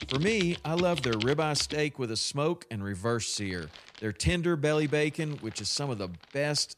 For me, I love their ribeye steak with a smoke and reverse sear, their tender belly bacon, which is some of the best